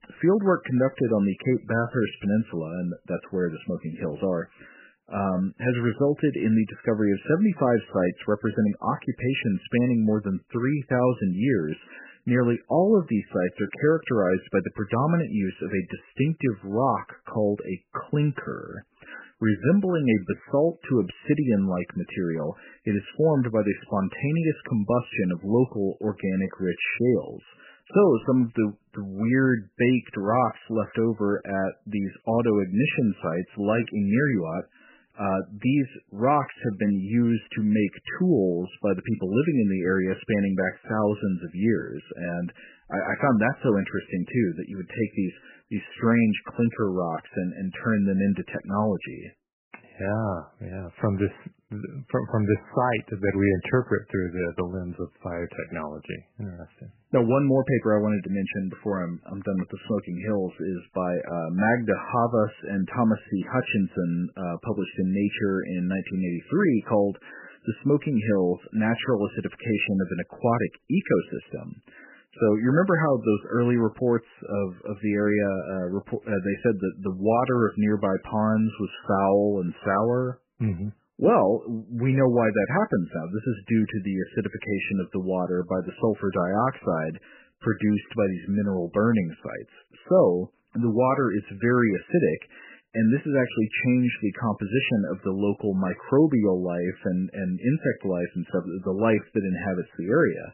field work conducted on the cape bathurst peninsula and that's where the smoking hills are um, has resulted in the discovery of 75 sites representing occupations spanning more than 3,000 years. Nearly all of these sites are characterized by the predominant use of a distinctive rock called a clinker. Resembling a basalt to obsidian like material, it is formed by the spontaneous combustion of local organic rich shales. So, some of the, the weird baked rocks left over at these auto ignition sites, like Ingniruat, uh, these rocks have been used to make tools by the people living in the area spanning back thousands of years. And I, I found that so interesting, too, that you would take these, these strange clinker rocks and, and turn them into technology. Yeah, yeah. From this, th- from from this site that we interpret through the, the lens of biotechnology. Interesting. Now, one more paper I wanted to mention before am I'm, I'm done with the Smoking Hills is by uh, Magda Havas and Thomas C. Hutchinson, uh, published in Nature in 1983, called "The Smoking Hills: Natural Acidification of an Aquatic Ecosystem." so you remember how those early reports of, of the area uh, report uh, they said that the water of nearby ponds was foul and sour mm-hmm. well we know why that happens now this is due to the acidification of the water by the sulfur dioxide produced by these mineral burning sites so the water is very acidic and this has actually changed the composition of the local microbial life and and insect life and stuff the life that inhabits the area